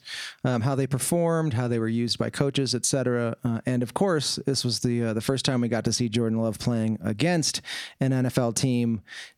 um, how they performed, how they were used by coaches, et cetera. Uh, and of course, this was the uh, the first time we got to see Jordan Love playing against an NFL team.